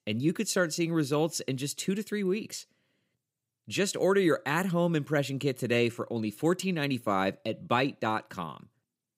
and you could start seeing results in just two to three weeks. Just order your at home impression kit today for only $14.95 at bite.com.